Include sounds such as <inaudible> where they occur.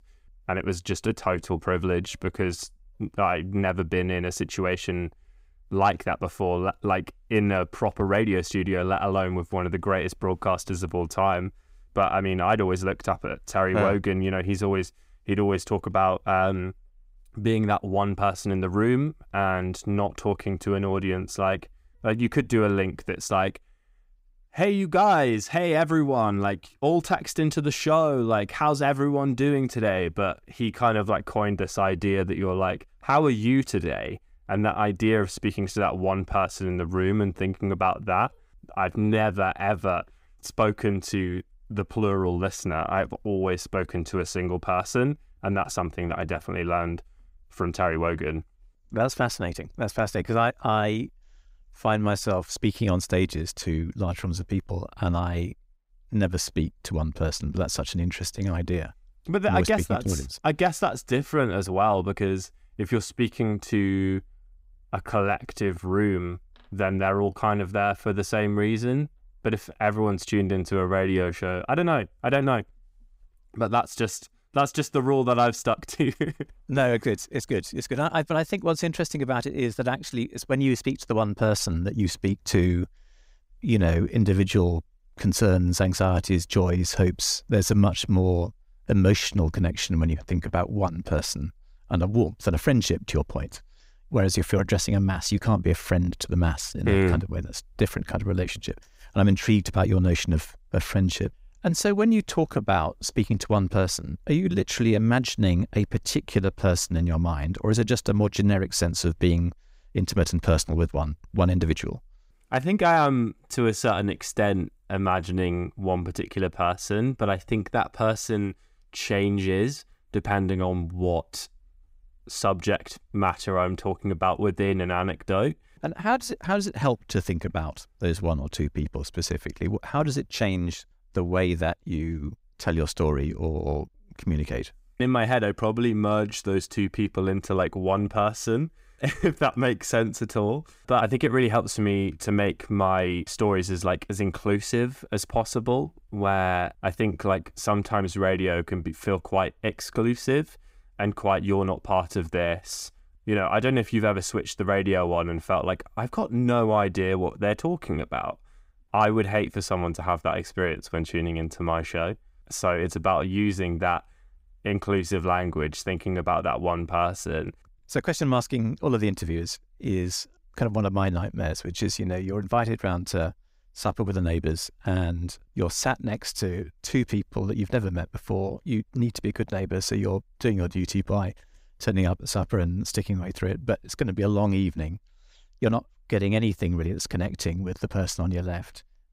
and it was just a total privilege because i'd never been in a situation like that before like in a proper radio studio let alone with one of the greatest broadcasters of all time but i mean i'd always looked up at terry yeah. wogan you know he's always he'd always talk about um, being that one person in the room and not talking to an audience like, like you could do a link that's like hey you guys hey everyone like all text into the show like how's everyone doing today but he kind of like coined this idea that you're like how are you today and that idea of speaking to that one person in the room and thinking about that i've never ever spoken to the plural listener i've always spoken to a single person and that's something that i definitely learned from terry wogan that's fascinating that's fascinating because i i Find myself speaking on stages to large rooms of people, and I never speak to one person. But that's such an interesting idea. But the, I guess that's I guess that's different as well because if you're speaking to a collective room, then they're all kind of there for the same reason. But if everyone's tuned into a radio show, I don't know. I don't know. But that's just. That's just the rule that I've stuck to. <laughs> no, it's good. it's good, it's good. I, but I think what's interesting about it is that actually it's when you speak to the one person that you speak to you know, individual concerns, anxieties, joys, hopes, there's a much more emotional connection when you think about one person and a warmth and a friendship to your point. Whereas if you're addressing a mass, you can't be a friend to the mass in mm. a kind of way that's a different kind of relationship. And I'm intrigued about your notion of a friendship. And so when you talk about speaking to one person are you literally imagining a particular person in your mind or is it just a more generic sense of being intimate and personal with one one individual I think I am to a certain extent imagining one particular person but I think that person changes depending on what subject matter I'm talking about within an anecdote and how does it how does it help to think about those one or two people specifically how does it change the way that you tell your story or, or communicate in my head i probably merge those two people into like one person if that makes sense at all but i think it really helps me to make my stories as like as inclusive as possible where i think like sometimes radio can be, feel quite exclusive and quite you're not part of this you know i don't know if you've ever switched the radio on and felt like i've got no idea what they're talking about I would hate for someone to have that experience when tuning into my show. So it's about using that inclusive language, thinking about that one person. So the question I'm asking all of the interviewers is kind of one of my nightmares, which is, you know, you're invited round to supper with the neighbours and you're sat next to two people that you've never met before. You need to be good neighbours, so you're doing your duty by turning up at supper and sticking right through it. But it's gonna be a long evening. You're not Getting anything really that's connecting with the person on your left.